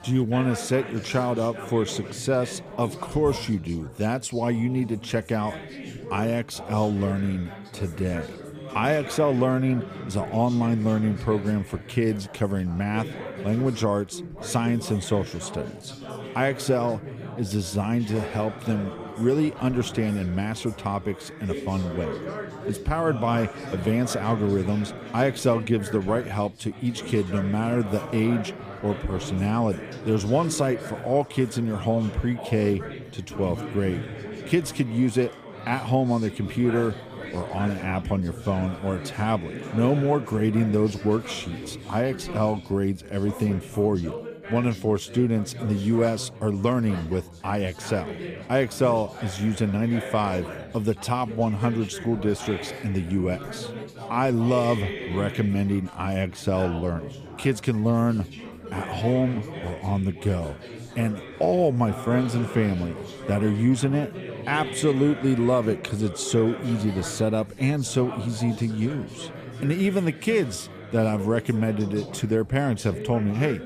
Do you want to set your child up for success? Of course you do. That's why you need to check out IXL Learning today. IXL Learning is an online learning program for kids covering math, language arts, science, and social studies. IXL is designed to help them really understand and master topics in a fun way. It's powered by advanced algorithms. iXL gives the right help to each kid no matter the age or personality. There's one site for all kids in your home pre K to 12th grade. Kids could use it at home on their computer or on an app on your phone or a tablet. No more grading those worksheets. iXL grades everything for you. One in four students in the US are learning with iXL. iXL is used in 95. Of the top 100 school districts in the US. I love recommending IXL Learning. Kids can learn at home or on the go. And all my friends and family that are using it absolutely love it because it's so easy to set up and so easy to use. And even the kids that I've recommended it to their parents have told me, hey,